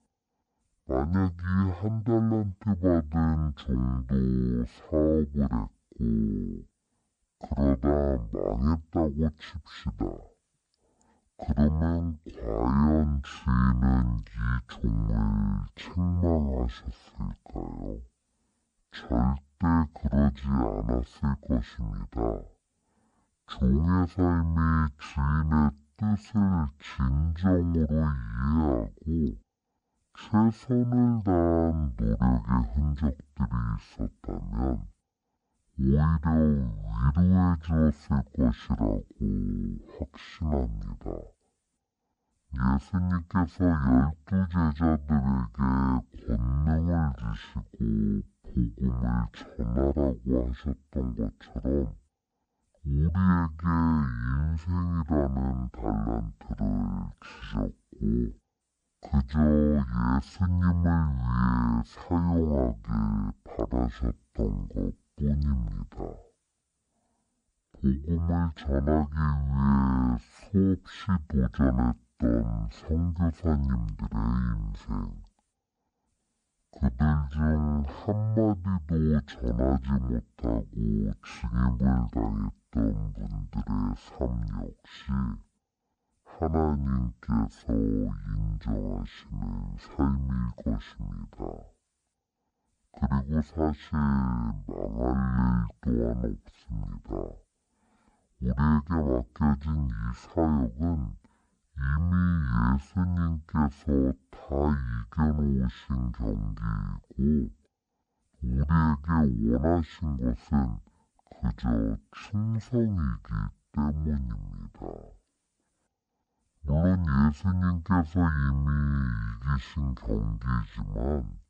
만약 이한 달란트 받은 종도 사업을 했고, 그러다 망했다고 칩시다. 그러면 과연 주인은 이 종을 책망하셨을까요? 절대 그러지 않았을 것입니다. 종의 삶이 주인의 뜻을 진정으로 이해하고, 최선을 다한 노력의 흔적들이 있었다면, 오히려 위로해 주었을 것이라고 확신합니다. 예수님께서 열두 제자들에게 권능을 주시고, 복음을 전하라고 하셨던 것처럼, 우리에게 인생이라는 달란트를 주셨고 그저 예수님을 위해 사용하길 바라셨던 것 뿐입니다. 복음을 전하기 위해 수없이 도전했던 성교사님들의 인생 그들 중 한마디도 전하지 못하고 중임을 당했던 분들의 삶 역시 하나님께서 인정하시는 삶일 것입니다. 그리고 사실 망할 일 또한 없습니다. 우리에게 맡겨진 이 사역은 이미 예수님께서 다 이겨놓으신 경기이고 우리에게 원하신 것은 그저 충성이기 때문입니다. 물론 예수님께서 이미 이기신 경기이지만